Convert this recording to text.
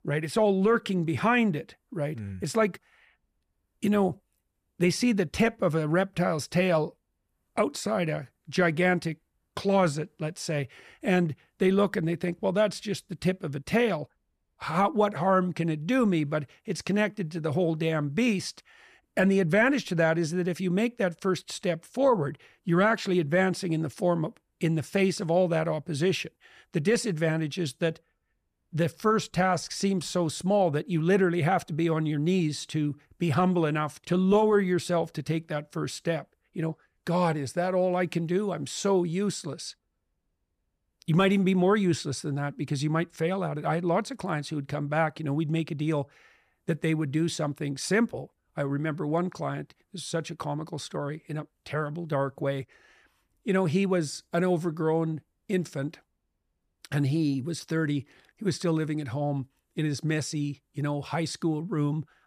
right? It's all lurking behind it, right? Mm. It's like, you know, they see the tip of a reptile's tail outside a gigantic closet, let's say, and they look and they think, well, that's just the tip of a tail. How, what harm can it do me? But it's connected to the whole damn beast. And the advantage to that is that if you make that first step forward, you're actually advancing in the form of, in the face of all that opposition. The disadvantage is that the first task seems so small that you literally have to be on your knees to be humble enough to lower yourself to take that first step. You know, God, is that all I can do? I'm so useless. You might even be more useless than that because you might fail at it. I had lots of clients who would come back. You know, we'd make a deal that they would do something simple. I remember one client this is such a comical story in a terrible, dark way. You know, he was an overgrown infant, and he was 30. He was still living at home in his messy, you know, high school room